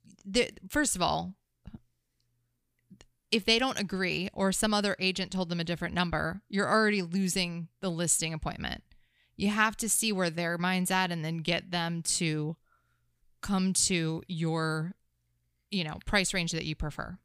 the, first of all, if they don't agree or some other agent told them a different number, you're already losing the listing appointment. You have to see where their minds at and then get them to come to your you know price range that you prefer yeah